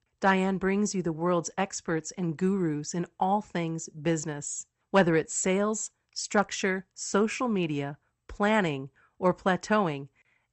Diane brings you the world's experts and gurus in all things business. Whether it's sales, structure, social media, planning, or plateauing,